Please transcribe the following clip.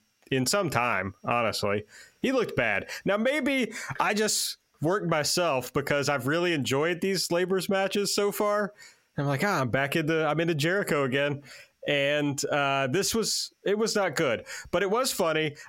in some time. Honestly, he looked bad. Now, maybe I just worked myself because I've really enjoyed these labor's matches so far. I'm like, ah, I'm back into, I'm into Jericho again and uh this was it was not good but it was funny